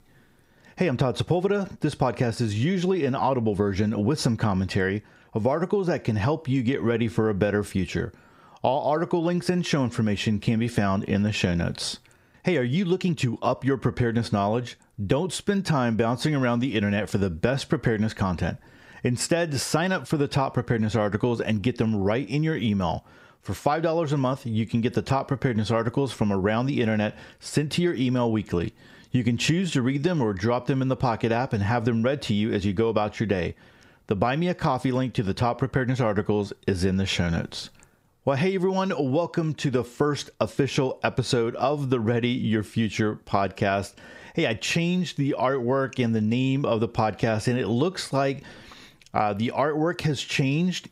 Hey, I'm Todd Sepulveda. This podcast is usually an audible version with some commentary. Of articles that can help you get ready for a better future. All article links and show information can be found in the show notes. Hey, are you looking to up your preparedness knowledge? Don't spend time bouncing around the internet for the best preparedness content. Instead, sign up for the top preparedness articles and get them right in your email. For $5 a month, you can get the top preparedness articles from around the internet sent to your email weekly. You can choose to read them or drop them in the Pocket app and have them read to you as you go about your day. The buy me a coffee link to the top preparedness articles is in the show notes. Well, hey, everyone, welcome to the first official episode of the Ready Your Future podcast. Hey, I changed the artwork and the name of the podcast, and it looks like uh, the artwork has changed